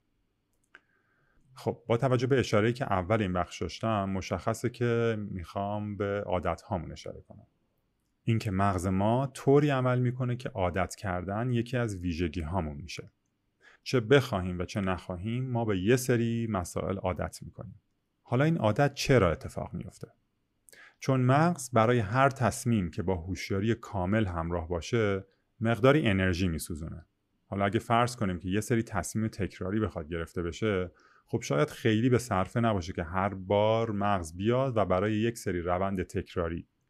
خب با توجه به اشاره که اول این بخش داشتم مشخصه که میخوام به عادت هامون اشاره کنم اینکه مغز ما طوری عمل میکنه که عادت کردن یکی از ویژگی هامون میشه چه بخواهیم و چه نخواهیم ما به یه سری مسائل عادت میکنیم حالا این عادت چرا اتفاق میفته؟ چون مغز برای هر تصمیم که با هوشیاری کامل همراه باشه مقداری انرژی میسوزونه حالا اگه فرض کنیم که یه سری تصمیم تکراری بخواد گرفته بشه خب شاید خیلی به صرفه نباشه که هر بار مغز بیاد و برای یک سری روند تکراری